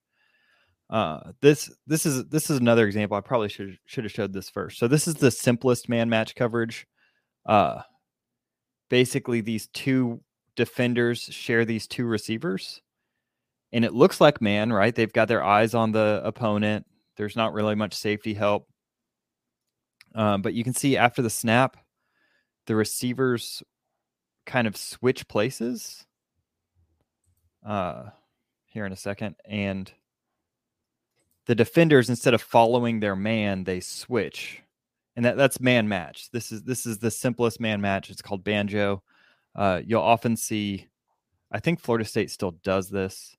this this is this is another example I probably should should have showed this first. So this is the simplest man match coverage. Uh, basically these two defenders share these two receivers and it looks like man, right They've got their eyes on the opponent. there's not really much safety help. Uh, but you can see after the snap, the receivers kind of switch places uh here in a second and the defenders instead of following their man they switch and that, that's man match this is this is the simplest man match it's called banjo uh you'll often see i think florida state still does this